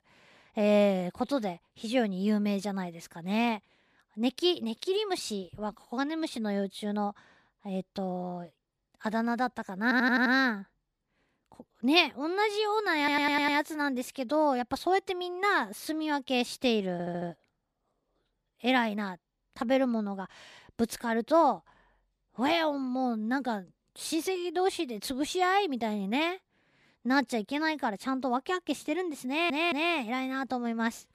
、えー、ことで非常に有名じゃないですかね。ネキネキリムムシシはコガのの幼虫のえー、とあだ名だったかなこ、ね、同じようなやつなんですけどやっぱそうやってみんな住み分けしている。えらいな。食べるものがぶつかると、わよ、もうなんか親戚同士で潰し合いみたいにね、なっちゃいけないからちゃんとわけ分けしてるんですね。えらいなと思います